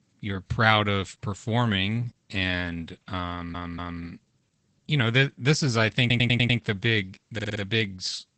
you're proud of performing and, um, You know, this is, I think, the big, the big